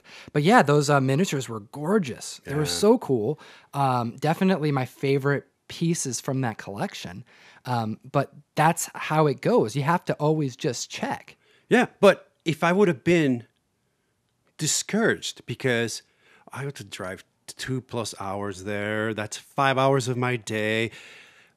But yeah, those uh, miniatures were gorgeous. They yeah. were so cool. Um, definitely my favorite pieces from that collection. Um, but that's how it goes. You have to always just check. Yeah, but. If I would have been discouraged because I have to drive two plus hours there, that's five hours of my day.